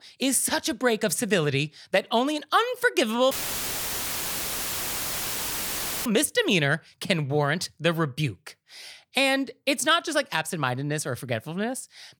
is such a break of civility that only an unforgivable misdemeanor can warrant the rebuke and it's not just like absent mindedness or forgetfulness.